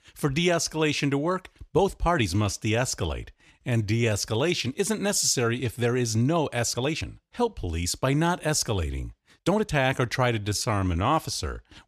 For de escalation to work, both parties must de escalate. And de escalation isn't necessary if there is no escalation. Help police by not escalating. Don't attack or try to disarm an officer,